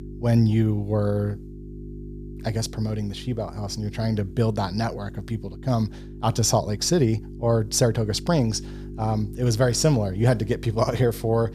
when you were i guess promoting the sheba house and you're trying to build that network of people to come out to Salt Lake City or Saratoga Springs, um, it was very similar. You had to get people out here for